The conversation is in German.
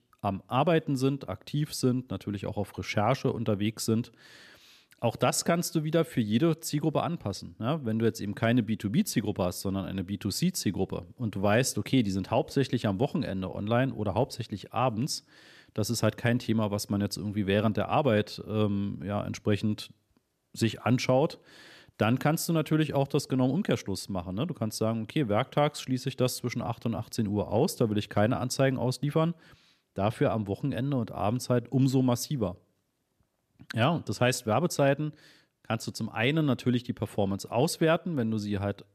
am Arbeiten sind, aktiv sind, natürlich auch auf Recherche unterwegs sind. Auch das kannst du wieder für jede Zielgruppe anpassen. Ja, wenn du jetzt eben keine B2B-Zielgruppe hast, sondern eine B2C-Zielgruppe und weißt, okay, die sind hauptsächlich am Wochenende online oder hauptsächlich abends, das ist halt kein Thema, was man jetzt irgendwie während der Arbeit ähm, ja, entsprechend sich anschaut, dann kannst du natürlich auch das genau im umkehrschluss machen. Ne? Du kannst sagen, okay, Werktags schließe ich das zwischen 8 und 18 Uhr aus, da will ich keine Anzeigen ausliefern, dafür am Wochenende und abends halt umso massiver. Ja, das heißt, Werbezeiten kannst du zum einen natürlich die Performance auswerten, wenn du sie halt